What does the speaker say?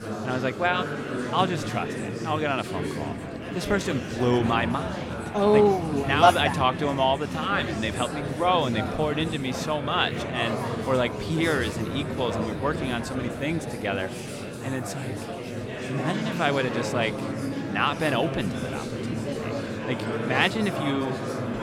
And I was like, well, I'll just trust it. I'll get on a phone call. This person blew my mind. Oh, like, Now I love that I talk to them all the time and they've helped me grow and they've poured into me so much and we're like peers and equals and we're working on so many things together. And it's like, Imagine if I would have just like not been open to that opportunity. Like, imagine if you